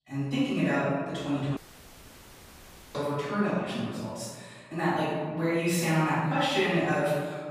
and thinking about the 2020 overturn election results. And that, like, where you stand on that question of